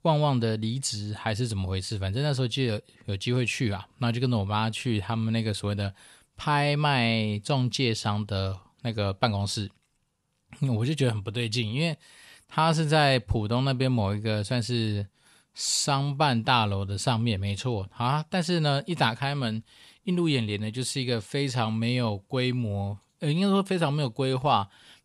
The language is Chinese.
旺旺的离职还是怎么回事。反正那时候记得有,有机会去啊，那就跟着我妈去他们那个所谓的拍卖中介商的那个办公室。我就觉得很不对劲，因为他是在浦东那边某一个算是商办大楼的上面，没错啊。但是呢，一打开门映入眼帘呢，就是一个非常没有规模。呃，应该说非常没有规划